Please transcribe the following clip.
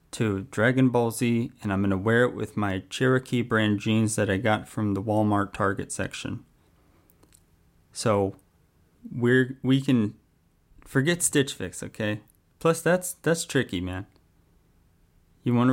to Dragon Ball Z, and I'm gonna wear it with my Cherokee brand jeans that I got from the Walmart Target section. So we're we can. Forget Stitch Fix, okay? Plus, that's that's tricky, man. You want to